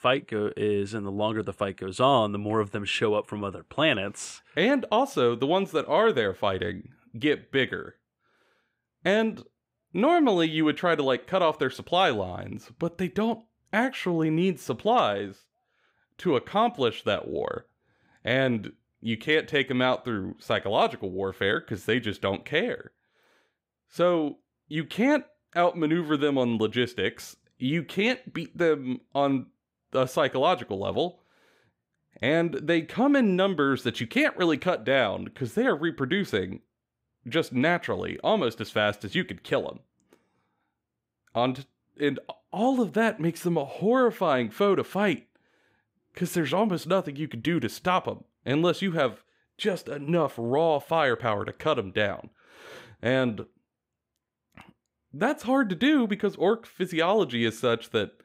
go- is and the longer the fight goes on the more of them show up from other planets and also the ones that are there fighting get bigger and normally you would try to like cut off their supply lines but they don't actually need supplies to accomplish that war and you can't take them out through psychological warfare because they just don't care. So you can't outmaneuver them on logistics. you can't beat them on a psychological level, and they come in numbers that you can't really cut down, because they are reproducing just naturally, almost as fast as you could kill them. And all of that makes them a horrifying foe to fight, because there's almost nothing you could do to stop them. Unless you have just enough raw firepower to cut them down, and that's hard to do because orc physiology is such that